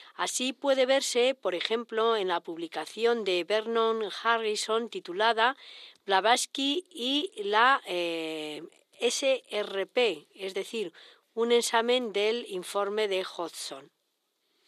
Así puede verse, por ejemplo, en la publicación de Vernon Harrison titulada. Blavatsky y la eh, SRP, es decir, un examen del informe de Hodgson.